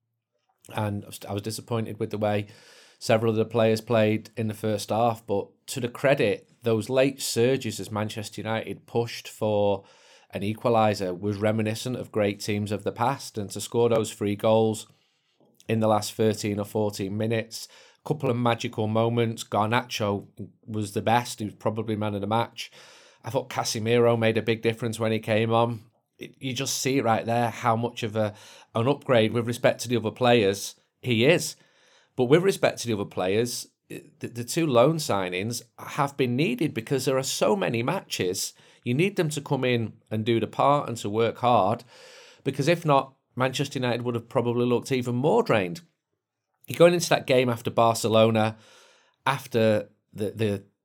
And I was disappointed with the way several of the players played in the first half. But to the credit, those late surges as Manchester United pushed for an equaliser was reminiscent of great teams of the past. And to score those three goals in the last 13 or 14 minutes, a couple of magical moments. Garnacho was the best, he was probably man of the match. I thought Casimiro made a big difference when he came on. You just see right there how much of a an upgrade with respect to the other players he is, but with respect to the other players, the, the two loan signings have been needed because there are so many matches. You need them to come in and do the part and to work hard, because if not, Manchester United would have probably looked even more drained. You're going into that game after Barcelona, after the the